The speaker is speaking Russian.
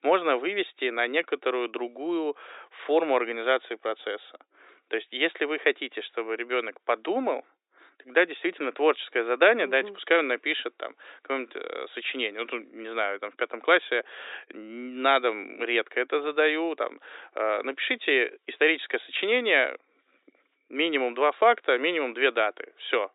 можно вывести на некоторую другую форму организации процесса. То есть, если вы хотите, чтобы ребенок подумал, Тогда действительно творческое задание, mm-hmm. Дайте, пускай он напишет там какое-нибудь э, сочинение. Ну, тут, не знаю, там в пятом классе надо редко это задаю. Там э, напишите историческое сочинение, минимум два факта, минимум две даты. Все,